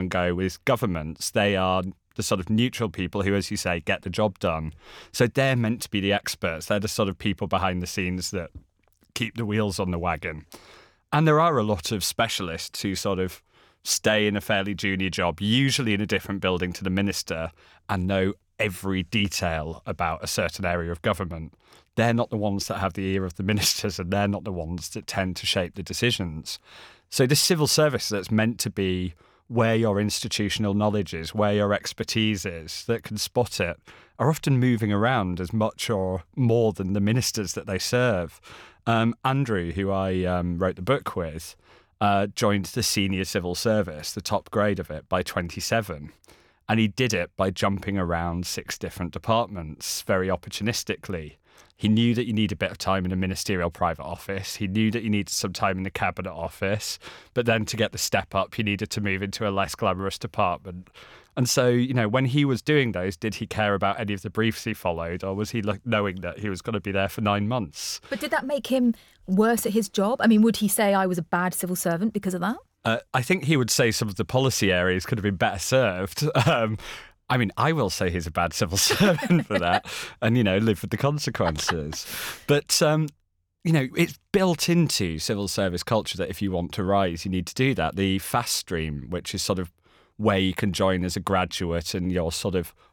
go with governments. They are the sort of neutral people who, as you say, get the job done. So they're meant to be the experts. They're the sort of people behind the scenes that keep the wheels on the wagon. And there are a lot of specialists who sort of stay in a fairly junior job, usually in a different building to the minister, and know every detail about a certain area of government. They're not the ones that have the ear of the ministers and they're not the ones that tend to shape the decisions. So, this civil service that's meant to be where your institutional knowledge is, where your expertise is, that can spot it, are often moving around as much or more than the ministers that they serve. Um, Andrew, who I um, wrote the book with, uh, joined the senior civil service, the top grade of it, by 27. And he did it by jumping around six different departments very opportunistically. He knew that you need a bit of time in a ministerial private office. He knew that you needed some time in the cabinet office. But then to get the step up, you needed to move into a less glamorous department. And so, you know, when he was doing those, did he care about any of the briefs he followed or was he like knowing that he was going to be there for nine months? But did that make him worse at his job? I mean, would he say I was a bad civil servant because of that? Uh, I think he would say some of the policy areas could have been better served. Um, i mean i will say he's a bad civil servant for that and you know live with the consequences but um, you know it's built into civil service culture that if you want to rise you need to do that the fast stream which is sort of where you can join as a graduate and you're sort of